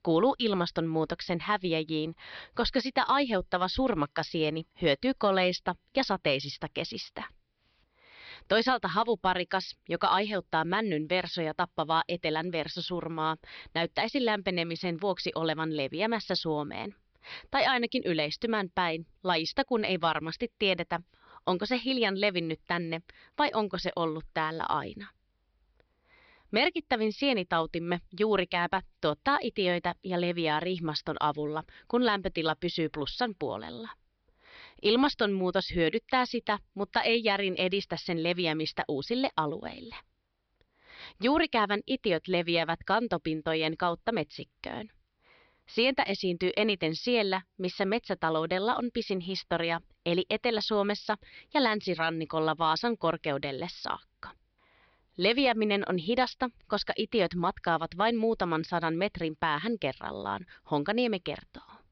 kuuluu ilmastonmuutoksen häviäjiin, koska sitä aiheuttava surmakkasieni hyötyy koleista ja sateisista kesistä. Toisaalta havuparikas, joka aiheuttaa männyn versoja tappavaa etelän versosurmaa, näyttäisi lämpenemisen vuoksi olevan leviämässä Suomeen. Tai ainakin yleistymään päin, laista kun ei varmasti tiedetä, onko se hiljan levinnyt tänne vai onko se ollut täällä aina. Merkittävin sienitautimme, juurikääpä, tuottaa itiöitä ja leviää rihmaston avulla, kun lämpötila pysyy plussan puolella. Ilmastonmuutos hyödyttää sitä, mutta ei järin edistä sen leviämistä uusille alueille. Juurikäävän itiöt leviävät kantopintojen kautta metsikköön. Sientä esiintyy eniten siellä, missä metsätaloudella on pisin historia, eli Etelä-Suomessa ja länsirannikolla Vaasan korkeudelle saakka. Leviäminen on hidasta, koska itiöt matkaavat vain muutaman sadan metrin päähän kerrallaan, Honkaniemi kertoo.